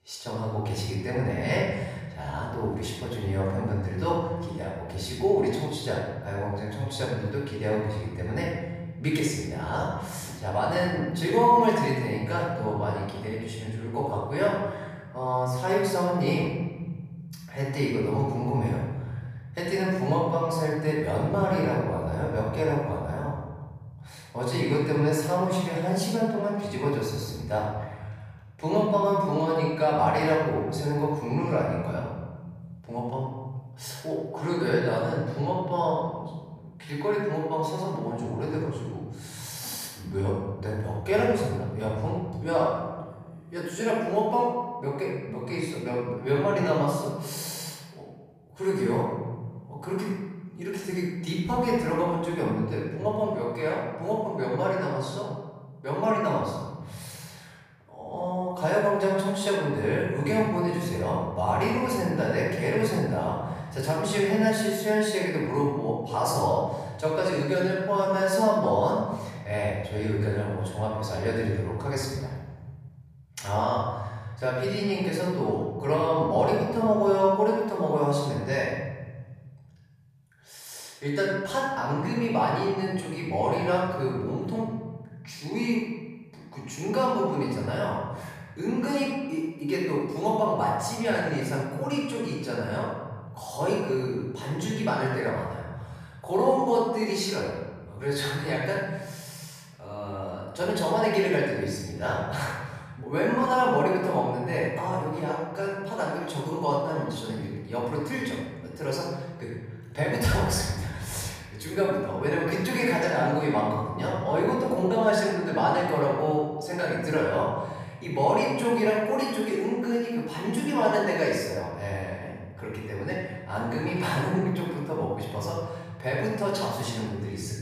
시청하고 계시기 때문에. 자, 또 우리 슈퍼주니어 팬분들도 기대하고 계시고, 우리 청취자, 가요광장 청취자분들도 기대하고 계시기 때문에 믿겠습니다. 자, 많은 즐거움을 드릴 테니까 또 많이 기대해 주시면 좋을 것 같고요. 어, 사육사원님, 혜띠 이거 너무 궁금해요. 혜띠는 붕어빵 살때몇 마리라고 하나요? 몇 개라고 하나요? 어제 이것 때문에 사무실이 한 시간 동안 뒤집어졌었습니다. 붕어빵은 붕어니까 말이라고 세는 거 국룰 아닌가요? 붕어빵? 어, 그러게. 나는 붕어빵, 길거리 붕어빵 사서 먹은 지 오래돼가지고, 몇 내가 몇 개라고 샜나? 야, 붕, 야, 야, 두진아, 붕어빵 몇 개, 몇개 있어? 몇, 몇 마리 남았어? 어, 그러게요. 어, 그렇게 이렇게 되게 딥하게 들어가본 적이 없는데 붕어빵 몇 개야? 붕어빵 몇 마리 남았어? 몇 마리 남았어? 어 가요광장 청취자분들 의견 보내주세요. 마리로 샌다대, 개로 샌다. 자 잠시 후 해나 씨, 수현 씨에게도 물어봐서 저까지 의견을 포함해서 한번 에 네, 저희 의견을 한번 종합해서 알려드리도록 하겠습니다. 아자 PD님께서 또 그럼 머리부터 먹어요, 꼬리부터 먹어요 하시는데. 일단, 팥 안금이 많이 있는 쪽이 머리랑 그 몸통 주위, 그 중간 부분 있잖아요. 은근히, 이, 이게 또 붕어빵 맛집이 아닌 이상 꼬리 쪽이 있잖아요. 거의 그 반죽이 많을 때가 많아요. 그런 것들이 싫어요. 그래서 저는 약간, 어, 저는 저만의 길을 갈 때도 있습니다. 웬만하면 머리부터 먹는데, 아, 여기 약간 팥 안금이 적은 것 같다 면 이제 저는 이렇게 옆으로 틀죠. 틀어서 그, 배부터 먹습니다. 중간부터. 왜냐면 그쪽에 가장 앙금이 많거든요. 어, 이것도 공감하시는 분들 많을 거라고 생각이 들어요. 이 머리 쪽이랑 꼬리 쪽이 은근히 그 반죽이 많은 데가 있어요. 예. 그렇기 때문에 앙금이 많은 쪽부터 먹고 싶어서 배부터 잡수시는 분들이